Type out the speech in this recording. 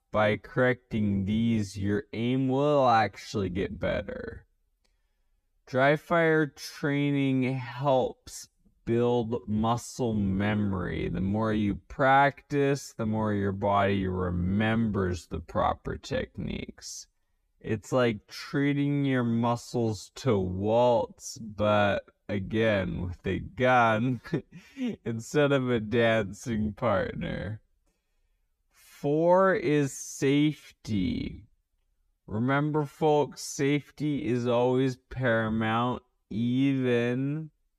by correcting these your aim will actually get better dry fire training helps build muscle memory the more you practice the more your body remembers the proper techniques it's like treating your muscles to waltz, but again with a gun instead of a dancing partner. 4 is safety. Remember folks, safety is always paramount even